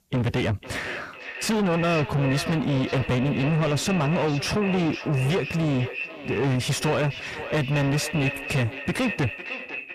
invadere. Tiden under kommunismen i Albanien indeholder så mange og utrolige, uvirkelige øh, historier, at man næsten ikke kan begribe det